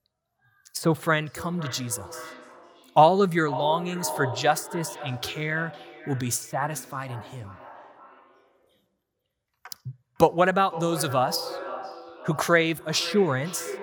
So, friend, come to Jesus. All of your longings for justice and care will be satisfied in him. But what about those of us? Who crave assurance